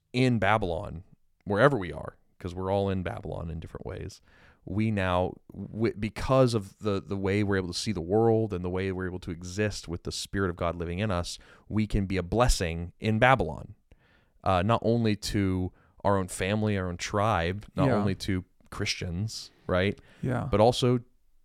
in Babylon, wherever we are, because we're all in Babylon in different ways, we now, we, because of the, the way we're able to see the world and the way we're able to exist with the Spirit of God living in us, we can be a blessing in Babylon, uh, not only to our own family, our own tribe, not yeah. only to Christians, right? Yeah. But also